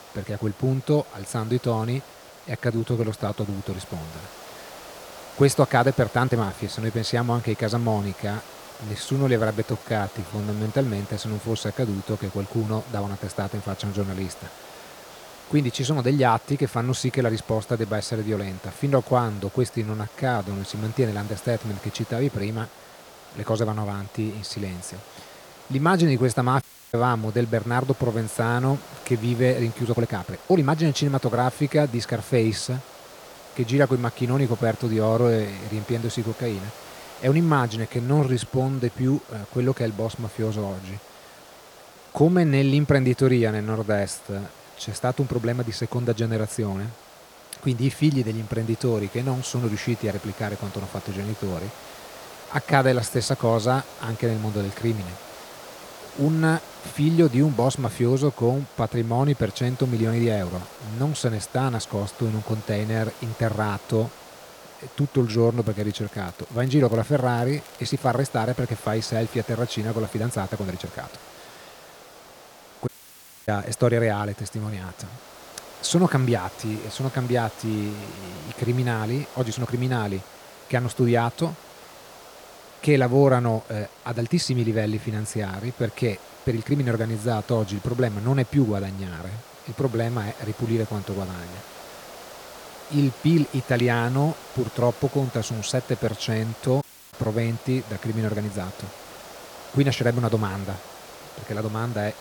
perché a quel punto alzando i toni è accaduto che lo Stato ha dovuto rispondere questo accade per tante mafie, se noi pensiamo anche ai Casa Monica, nessuno li avrebbe toccati fondamentalmente se non fosse accaduto che qualcuno dava una testata in faccia a un giornalista quindi ci sono degli atti che fanno sì che la risposta debba essere violenta. Fino a quando questi non accadono e si mantiene l'understatement che citavi prima, le cose vanno avanti in silenzio. L'immagine di questa mafia avevamo del Bernardo Provenzano che vive rinchiuso con le capre, o l'immagine cinematografica di Scarface che gira con i macchinoni coperto di oro e riempiendosi di cocaina, è un'immagine che non risponde più a quello che è il boss mafioso oggi. Come nell'imprenditoria nel Nord-Est c'è stato un problema di seconda generazione, quindi i figli degli imprenditori che non sono riusciti a replicare quanto hanno fatto i genitori, accade la stessa cosa anche nel mondo del crimine. Un figlio di un boss mafioso con patrimoni per 100 milioni di euro, non se ne sta nascosto in un container interrato tutto il giorno perché è ricercato. Va in giro con la Ferrari e si fa arrestare perché fa i selfie a terracina con la fidanzata quando è ricercato. Questa storia, è storia reale testimoniata. Sono cambiati, sono cambiati i criminali, oggi sono criminali che hanno studiato, che lavorano eh, ad altissimi livelli finanziari, perché per il crimine organizzato oggi il problema non è più guadagnare, il problema è ripulire quanto guadagna. Il PIL italiano purtroppo conta su un 7% di proventi da crimine organizzato. Qui nascerebbe una domanda perché la domanda è